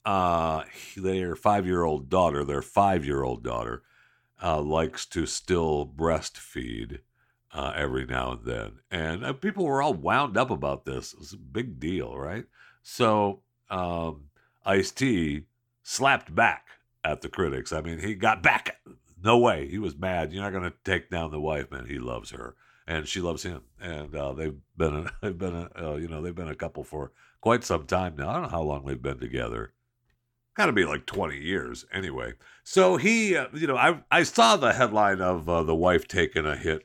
uh, their five-year-old daughter, their five-year-old daughter, uh, likes to still breastfeed. Uh, every now and then, and uh, people were all wound up about this. It was a big deal, right? So um, Ice T slapped back at the critics. I mean, he got back. No way, he was mad. You're not gonna take down the wife, man. He loves her, and she loves him, and uh, they've been a, they've been a, uh, you know they've been a couple for quite some time now. I don't know how long they've been together. Gotta be like twenty years, anyway. So he, uh, you know, I I saw the headline of uh, the wife taking a hit